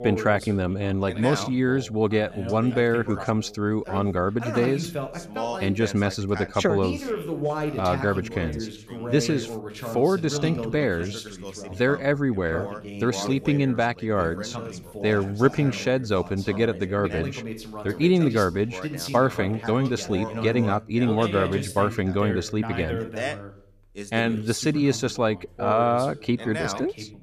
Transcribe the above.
been tracking them, and like most years, we'll get one bear who comes through on garbage days and just messes with a couple sure. of uh, garbage cans. This is four distinct bears. They're everywhere. They're sleeping in backyards. They're ripping sheds open to get at the garbage. They're eating the garbage, barfing, going to sleep, getting up, eating more garbage, barfing, going to sleep again. And the city is just like, uh, keep your distance.